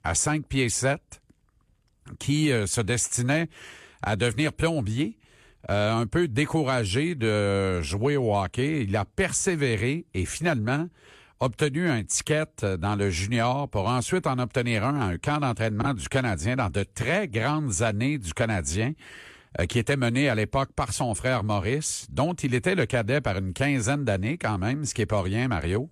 à 5 pieds 7, qui euh, se destinait à devenir plombier, euh, un peu découragé de jouer au hockey, il a persévéré et finalement obtenu un ticket dans le junior pour ensuite en obtenir un à un camp d'entraînement du Canadien dans de très grandes années du Canadien, euh, qui était mené à l'époque par son frère Maurice, dont il était le cadet par une quinzaine d'années quand même, ce qui n'est pas rien, Mario.